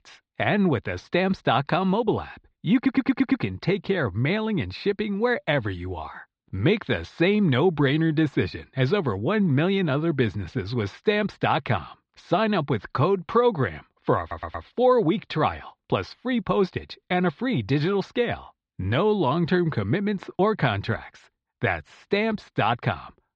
And with the stamps.com mobile app, you can take care of mailing and shipping wherever you are. Make the same no-brainer decision as over 1 million other businesses with stamps.com. Sign up with code PROGRAM for a 4-week trial plus free postage and a free digital scale. No long-term commitments or contracts. That's stamps.com.